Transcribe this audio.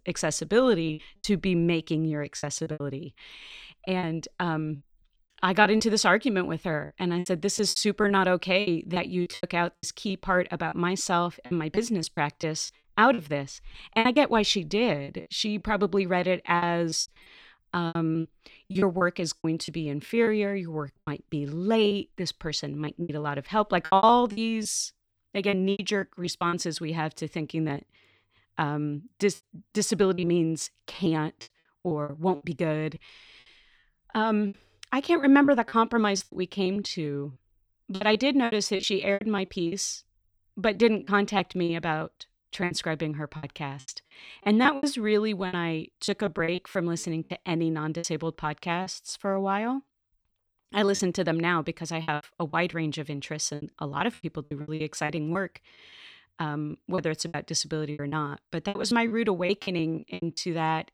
accessibility to be making your accessibility. And, um, i got into this argument with her and i said this is super not okay that you took out this key part about myself and my business practice out of this and i get why she did she probably read it as um your work is going to be inferior your work might be late this person might need a lot of help like all these again knee jerk responses we have to thinking that um dis- disability means can't or won't be good um I can't remember the compromise that we came to, but I did notice that she aired my piece, but didn't contact me about transcribing her podcast. And that was really when I took a break from listening to any non disabled podcasts for a while. I listen to them now because I have a wide range of interests and a lot of people do really exciting work, um, whether it's about disability or not. But that was my rude awakening into that.